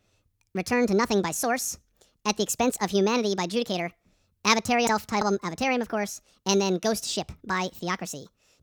Return to Nothing by Source. At the Expense of Humanity by Judicator. Avatarium, self titled album Avatarium, of course. And then Ghost Ship by Theocracy.